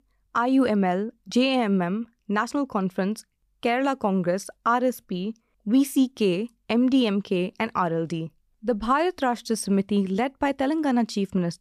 IUML, JMM, National Conference, Kerala Congress, RSP, VCK, MDMK and RLD. The Bharat Rashtra Samiti, led by Telangana Chief